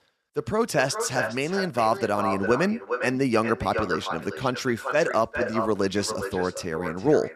The protests have mainly involved Iranian women and the younger population of the country fed up with the religious authoritarian rule.